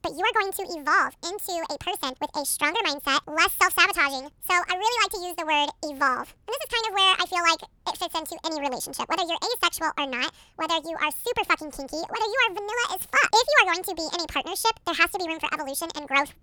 but you are going to evolve into a person with a stronger mindset, less self sabotaging. So I really like to use the word evolve. And this is kind of where I feel like it fits into any relationship, whether you're asexual or not. Whether you are super fucking kinky, whether you are vanilla as fuck. If you are going to be in a partnership, there has to be room for evolution and growth.